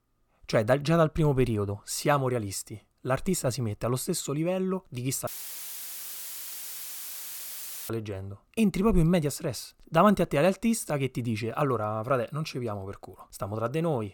Cioè, da, già dal primo periodo siamo realisti. L'artista si mette allo stesso livello di chi sta leggendo. Entri proprio in media stress. Davanti a te è l'artista che ti dice, allora, frate, non ci vediamo per culo. Stiamo tra di noi,